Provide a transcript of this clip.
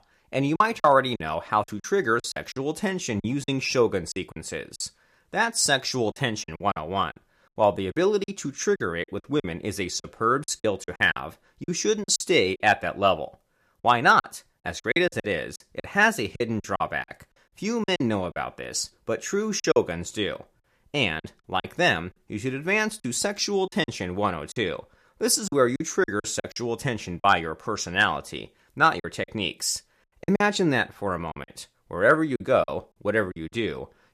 and you might already know how to trigger sexual tension using shogun sequences. That's Sexual Tension 101. While the ability to trigger it with women is a superb skill to have, you shouldn't stay at that level. Why not? As great as it is, it has a hidden drawback. Few men know about this, but true shoguns do. And, like them, you should advance to Sexual Tension 102. This is where you trigger sexual tension by your personality, not your techniques. Imagine that for a moment. Wherever you go, whatever you do,